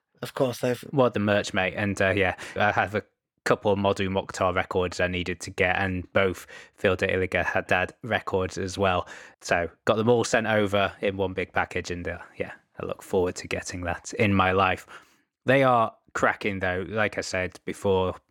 of course they've what well, the merch mate and uh yeah i have a Couple of Modu Moktar records I needed to get, and both Phil de Ilega had records as well. So got them all sent over in one big package, and uh, yeah, I look forward to getting that in my life. They are cracking, though. Like I said before,